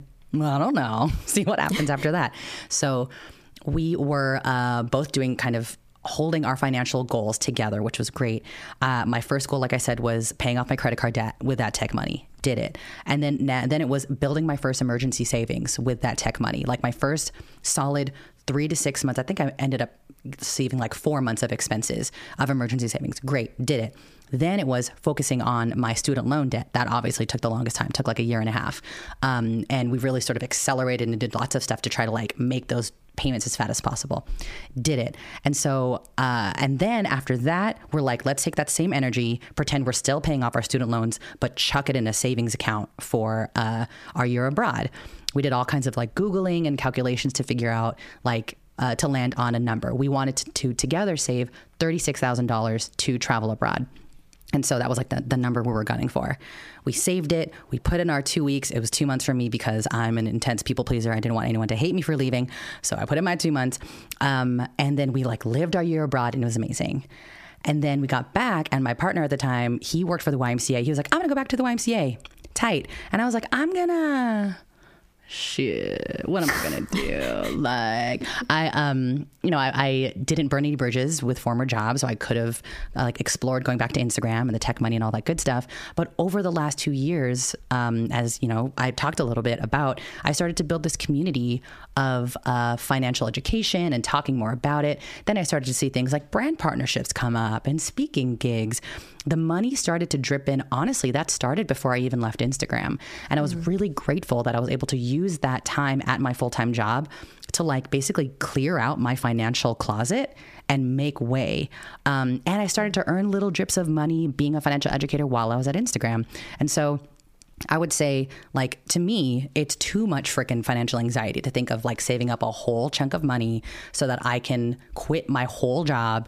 well, i don't know see what happens after that so we were uh, both doing kind of holding our financial goals together, which was great. Uh, my first goal, like I said, was paying off my credit card debt with that tech money. Did it, and then then it was building my first emergency savings with that tech money. Like my first solid three to six months, I think I ended up saving like four months of expenses of emergency savings. Great, did it. Then it was focusing on my student loan debt. That obviously took the longest time, it took like a year and a half. Um, and we really sort of accelerated and did lots of stuff to try to like make those payments as fast as possible. Did it, and so uh, and then after that, we're like, let's take that same energy, pretend we're still paying off our student loans, but chuck it in a savings account for uh, our year abroad. We did all kinds of like googling and calculations to figure out like uh, to land on a number. We wanted to together save thirty six thousand dollars to travel abroad and so that was like the, the number we were gunning for we saved it we put in our two weeks it was two months for me because i'm an intense people pleaser i didn't want anyone to hate me for leaving so i put in my two months um, and then we like lived our year abroad and it was amazing and then we got back and my partner at the time he worked for the ymca he was like i'm gonna go back to the ymca tight and i was like i'm gonna shit what am i gonna do like i um you know I, I didn't burn any bridges with former jobs so i could have like explored going back to instagram and the tech money and all that good stuff but over the last two years um as you know i talked a little bit about i started to build this community of uh, financial education and talking more about it then i started to see things like brand partnerships come up and speaking gigs the money started to drip in honestly that started before i even left instagram and mm-hmm. i was really grateful that i was able to use that time at my full-time job to like basically clear out my financial closet and make way um, and i started to earn little drips of money being a financial educator while i was at instagram and so I would say, like, to me, it's too much freaking financial anxiety to think of like saving up a whole chunk of money so that I can quit my whole job